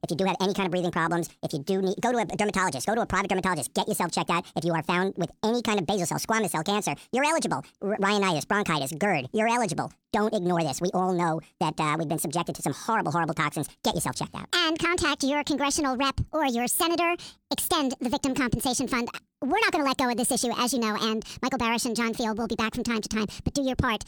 if you do have any kind of breathing problems, if you do need, go to a dermatologist, go to a private dermatologist, get yourself checked out. If you are found with any kind of basal cell, squamous cell cancer, you're eligible. R- Ryanitis, bronchitis, GERD, you're eligible. Don't ignore this. We all know that uh, we've been subjected to some horrible horrible toxins get yourself checked out and contact your congressional rep or your senator extend the victim compensation fund we're not going to let go of this issue as you know and michael barrish and john field will be back from time to time but do your part